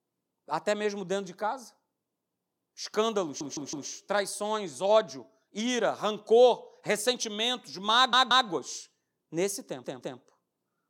até mesmo dentro de casa? Escândalos, traições, ódio, ira, rancor, ressentimentos, mágoas, nesse tempo